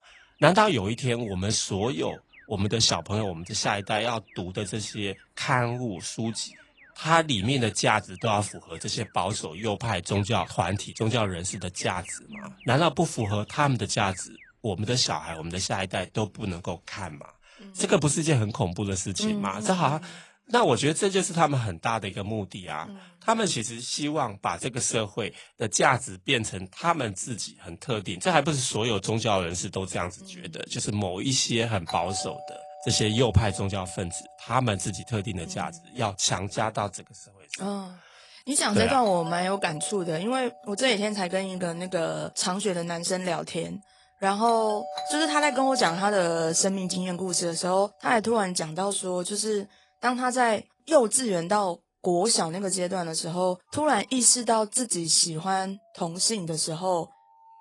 ？难道有一天，我们所有我们的小朋友，我们的下一代要读的这些刊物书籍，它里面的价值都要符合这些保守右派宗教团体、宗教人士的价值吗？难道不符合他们的价值，我们的小孩、我们的下一代都不能够看吗？这个不是一件很恐怖的事情吗？这好像。那我觉得这就是他们很大的一个目的啊、嗯！他们其实希望把这个社会的价值变成他们自己很特定。这还不是所有宗教人士都这样子觉得，嗯、就是某一些很保守的这些右派宗教分子，他们自己特定的价值要强加到这个社会上。嗯，哦、你讲这段我蛮有感触的、啊，因为我这几天才跟一个那个长雪的男生聊天，然后就是他在跟我讲他的生命经验故事的时候，他也突然讲到说，就是。当他在幼稚园到国小那个阶段的时候，突然意识到自己喜欢同性的时候